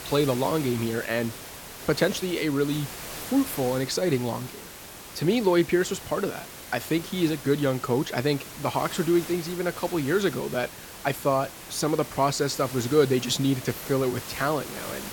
play the long game here and potentially a really fruitful and exciting long game to me lloyd pierce was part of that i think he is a good young coach i think the hawks were doing things even a couple of years ago that i thought some of the process stuff was good they just needed to fill it with talent now and